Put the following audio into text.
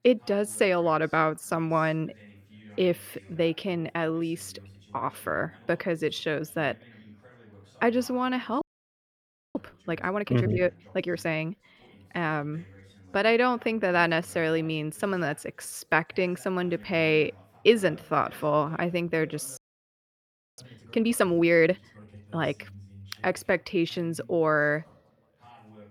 it does say a lot about someone if they can at least offer because it shows that I just want to help like I want to contribute mm-hmm. like you were saying um but I don't think that that necessarily means someone that's expecting someone to pay isn't thoughtful I think they're just, can be some weird like expectations or